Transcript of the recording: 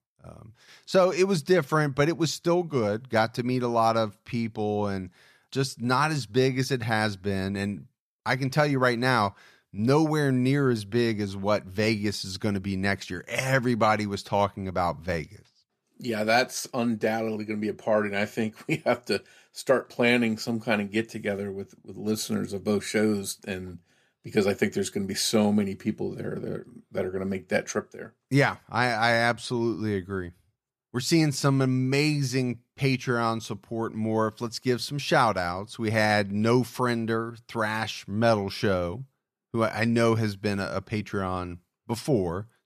um, so it was different, but it was still good, got to meet a lot of people, and just not as big as it has been and I can tell you right now, nowhere near as big as what Vegas is going to be next year, everybody was talking about Vegas. Yeah, that's undoubtedly gonna be a part, and I think we have to start planning some kind of get together with with listeners of both shows and because I think there's gonna be so many people there that are gonna make that trip there. Yeah, I, I absolutely agree. We're seeing some amazing Patreon support If Let's give some shout outs. We had No Friender Thrash Metal Show, who I know has been a, a Patreon before.